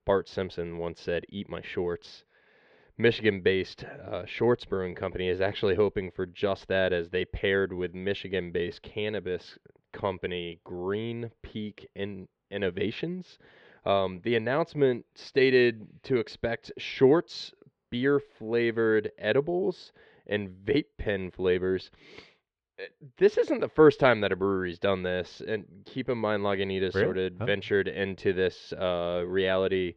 bart simpson once said eat my shorts michigan based uh, shorts brewing company is actually hoping for just that as they paired with michigan based cannabis company green peak in- innovations um, the announcement stated to expect shorts beer flavored edibles and vape pen flavors. This isn't the first time that a brewery's done this, and keep in mind, Lagunitas really? sort of oh. ventured into this uh, reality